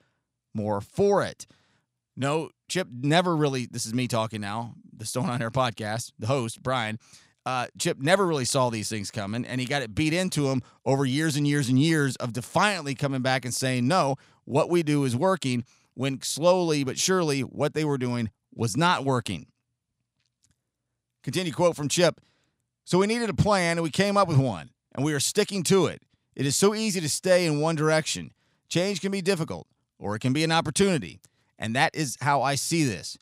more for it." No. Chip never really, this is me talking now, the Stone on Air podcast, the host, Brian. Uh, Chip never really saw these things coming, and he got it beat into him over years and years and years of defiantly coming back and saying, No, what we do is working, when slowly but surely what they were doing was not working. Continue quote from Chip So we needed a plan, and we came up with one, and we are sticking to it. It is so easy to stay in one direction. Change can be difficult, or it can be an opportunity and that is how i see this